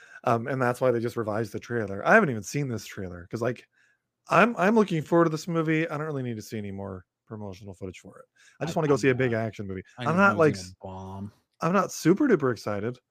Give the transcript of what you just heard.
Um, and that's why they just revised the trailer. I haven't even seen this trailer because like I'm, I'm looking forward to this movie. I don't really need to see any more promotional footage for it. I just I, want to go I'm see not, a big action movie. I'm, I'm not movie like, bomb. I'm not super duper excited,